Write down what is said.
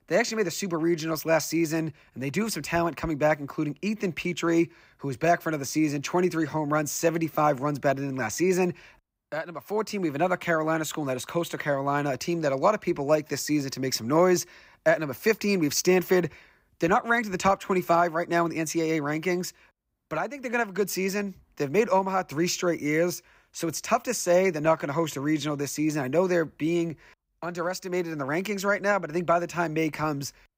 They actually made the Super Regionals last season, and they do have some talent coming back, including Ethan Petrie, who is back for another season 23 home runs, 75 runs better than last season. At number 14, we have another Carolina school, and that is Coastal Carolina, a team that a lot of people like this season to make some noise. At number 15, we have Stanford. They're not ranked in the top twenty-five right now in the NCAA rankings, but I think they're going to have a good season. They've made Omaha three straight years, so it's tough to say they're not going to host a regional this season. I know they're being underestimated in the rankings right now, but I think by the time May comes,